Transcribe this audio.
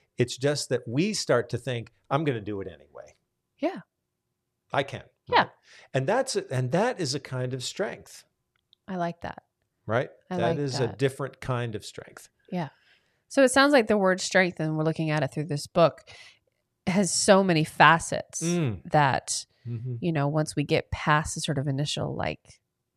it's just that we start to think i'm going to do it anyway yeah i can right? yeah and that's a, and that is a kind of strength i like that right I that like is that. a different kind of strength yeah so it sounds like the word strength and we're looking at it through this book has so many facets mm. that Mm-hmm. You know, once we get past the sort of initial, like